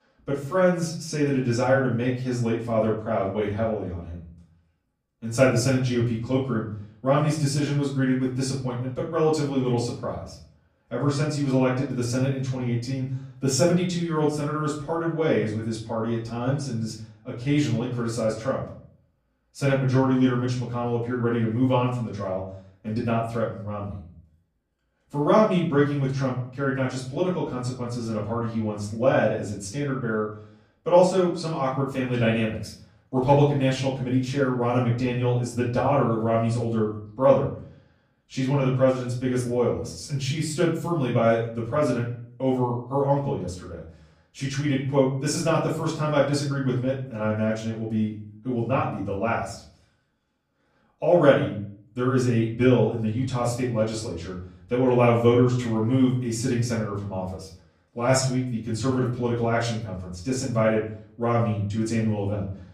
but friends say that a desire to make his late father proud weighed heavily on him. Inside the Senate GOP cloakroom, Romney's decision was greeted with disappointment, but relatively little surprise. Ever since he was elected to the Senate in 2018, the 72 year old senator has parted ways with his party at times and has occasionally criticized Trump. Senate Majority Leader Mitch McConnell appeared ready to move on from the trial and did not threaten Romney. For Romney, breaking with Trump carried not just political consequences in a party he once led as its standard bearer, but also some awkward family dynamics. Republican National Committee Chair Ronna McDaniel is the daughter of Romney's older brother. She's one of the president's biggest loyalists, and she stood firmly by the president over her uncle yesterday. She tweeted, quote, This is not the first time I've disagreed with Mitt, and I imagine it will be, who will not be, the last. Already, there is a bill in the Utah State Legislature that would allow voters to remove a sitting senator from office. Last week, the Conservative Political Action Conference disinvited Romney to its annual event.